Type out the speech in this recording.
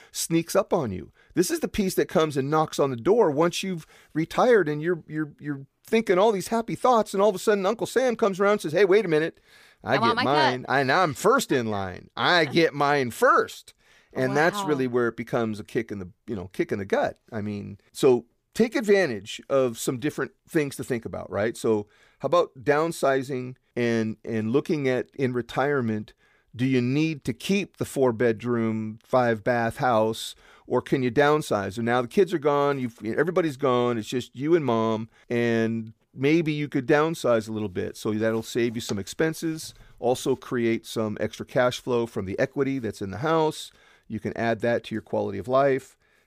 sneaks up on you. This is the piece that comes and knocks on the door once you've retired and you're you're, you're thinking all these happy thoughts. And all of a sudden, Uncle Sam comes around and says, hey, wait a minute. I, I get my mine. Cut. I, and I'm first in line. I get mine first. And wow. that's really where it becomes a kick in the you know kick in the gut. I mean, so take advantage of some different things to think about, right? So, how about downsizing and, and looking at in retirement do you need to keep the four bedroom, five bath house, or can you downsize? So, now the kids are gone, you've, everybody's gone, it's just you and mom, and maybe you could downsize a little bit. So, that'll save you some expenses, also create some extra cash flow from the equity that's in the house. You can add that to your quality of life.